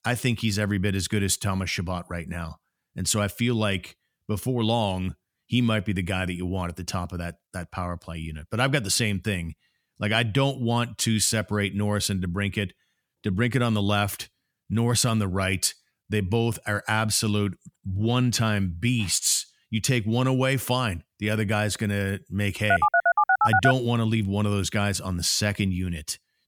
I think he's every bit as good as Thomas Shabbat right now, and so I feel like before long he might be the guy that you want at the top of that that power play unit. But I've got the same thing, like I don't want to separate Norris and DeBrinket, DeBrinket on the left, Norris on the right. They both are absolute one time beasts. You take one away, fine. The other guy's gonna make hay. I don't want to leave one of those guys on the second unit